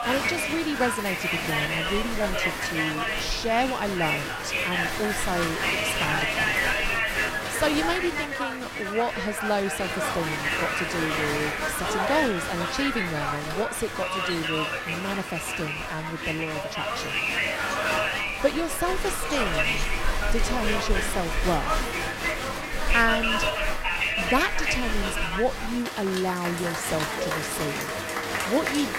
and it just really resonated with me and i really wanted to share what i learned and also expand upon it so you may be thinking what has low self esteem got to do with setting goals and achieving them and what's it got to do with manifesting and with the law of attraction but your self esteem Determines your self worth. And that determines what you allow yourself to receive, what you